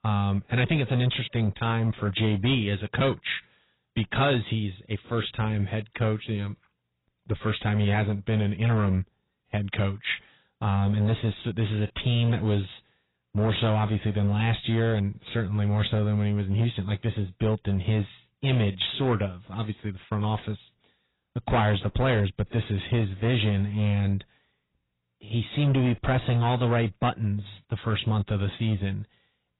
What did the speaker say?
Um, and I think it's an interesting time for JB as a coach because he's a first time head coach. You know, the first time he hasn't been an interim head coach. Um, and this is, this is a team that was more so obviously than last year and certainly more so than when he was in Houston. Like this is built in his image sort of. Obviously the front office acquires the players, but this is his vision, and he seemed to be pressing all the right buttons the first month of the season.